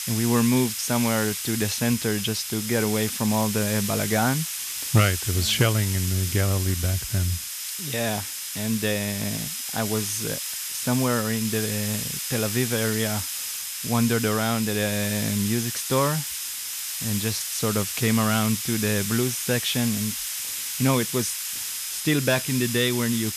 and we were moved somewhere to the center just to get away from all the balagan. Right, it was shelling in the Galilee back then. Yeah. And uh, I was uh, somewhere in the uh, Tel Aviv area, wandered around at a music store, and just sort of came around to the blues section. And you know, it was still back in the day when you